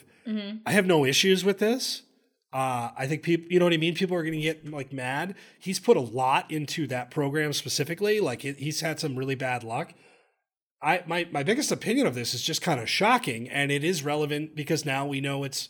I have no issues with this. Uh, I think people, you know what I mean, people are going to get like mad. He's put a lot into that program specifically, like it, he's had some really bad luck. I my, my biggest opinion of this is just kind of shocking and it is relevant because now we know it's